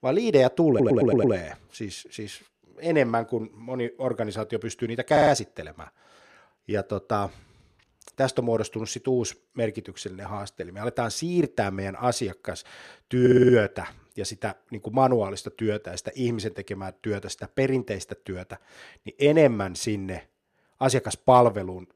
vaan liidejä tulee. Siis, siis enemmän kuin moni organisaatio pystyy niitä käsittelemään. Ja tota, tästä on muodostunut sitten uusi merkityksellinen haaste. Eli me aletaan siirtää meidän asiakastyötä ja sitä niin kuin manuaalista työtä, ja sitä ihmisen tekemää työtä, sitä perinteistä työtä, niin enemmän sinne asiakaspalveluun